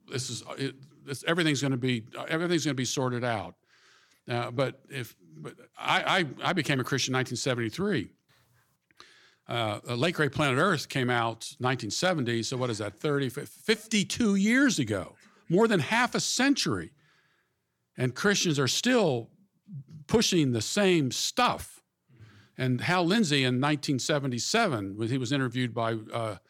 this is, it, this, everything's going to be sorted out uh, but, if, but I, I, I became a christian in 1973 uh, lake great planet earth came out 1970 so what is that 30, 52 years ago more than half a century and christians are still pushing the same stuff and hal lindsay in 1977 when he was interviewed by